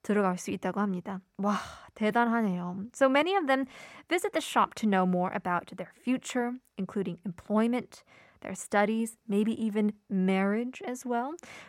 와, so many of them visit the shop to know more about their future, including employment their studies maybe even marriage as well